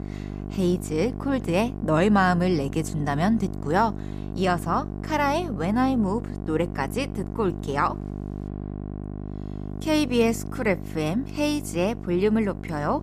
헤이즈 콜드의 너의 마음을 내게 준다면 듣고요. 이어서 카라의 When I Move 노래까지 듣고 올게요. KBS 쿨 FM 헤이즈의 볼륨을 높여요.